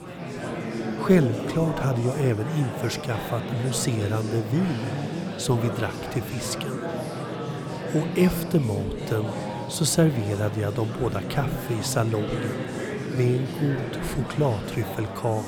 Självklart hade jag även införskaffat mousserande vin som vi drack till fisken. Och Efter maten så serverade jag de båda kaffe i salongen med en god